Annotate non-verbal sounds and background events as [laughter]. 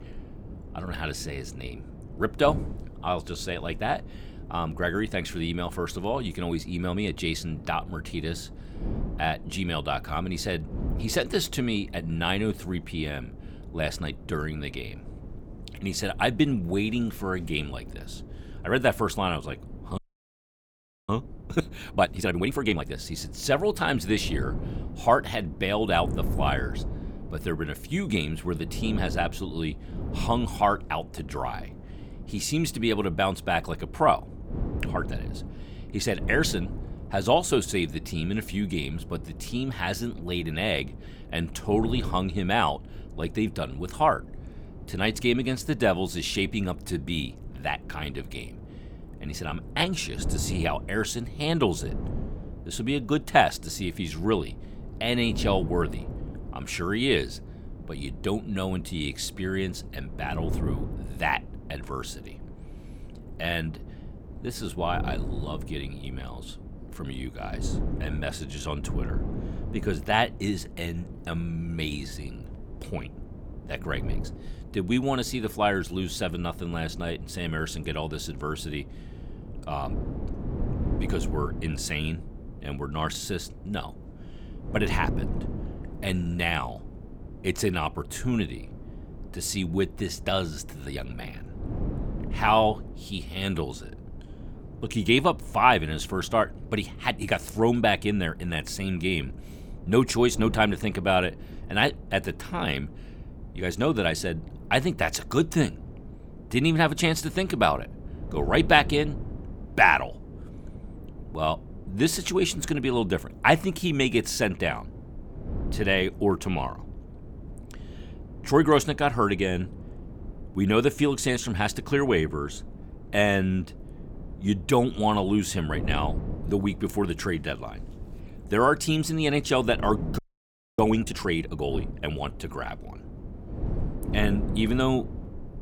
I don't know how to say his name, Ripto. I'll just say it like that. Um, Gregory, thanks for the email, first of all. You can always email me at jason.martidis at gmail.com. And he said, he sent this to me at 9:03 p.m. Last night during the game. And he said, I've been waiting for a game like this. I read that first line, I was like, huh? [laughs] but he said, I've been waiting for a game like this. He said, several times this year, Hart had bailed out the Flyers, but there have been a few games where the team has absolutely hung Hart out to dry. He seems to be able to bounce back like a pro. Hart, that is. He said, Ayerson has also saved the team in a few games, but the team hasn't laid an egg and totally hung him out like they've done with hart tonight's game against the devils is shaping up to be that kind of game and he said i'm anxious to see how erson handles it this will be a good test to see if he's really nhl worthy i'm sure he is but you don't know until you experience and battle through that adversity and this is why i love getting emails from you guys and messages on twitter because that is an amazing Point that Greg makes. Did we want to see the Flyers lose 7 0 last night and Sam Harrison get all this adversity um, because we're insane and we're narcissists? No. But it happened. And now it's an opportunity to see what this does to the young man, how he handles it. Look, he gave up five in his first start, but he had he got thrown back in there in that same game no choice no time to think about it and i at the time you guys know that i said i think that's a good thing didn't even have a chance to think about it go right back in battle well this situation is going to be a little different i think he may get sent down today or tomorrow troy grosnick got hurt again we know that felix sandstrom has to clear waivers and you don't want to lose him right now the week before the trade deadline there are teams in the NHL that are going to trade a goalie and want to grab one. And even though